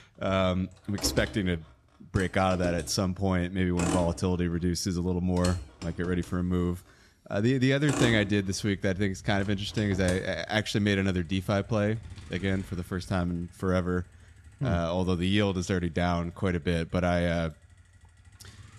Um, I'm expecting to break out of that at some point. Maybe when volatility reduces a little more, I might get ready for a move. Uh, the, the other thing I did this week that I think is kind of interesting is I, I actually made another DeFi play again for the first time in forever. Hmm. Uh, although the yield is already down quite a bit, but I uh,